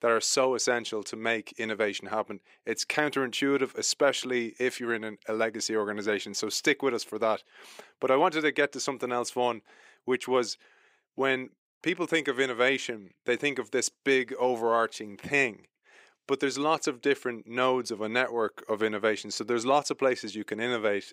that are so essential to make innovation happen. It's counterintuitive, especially if you're in an, a legacy organization. So stick with us for that. But I wanted to get to something else, Vaughn, which was when. People think of innovation; they think of this big, overarching thing. But there's lots of different nodes of a network of innovation. So there's lots of places you can innovate.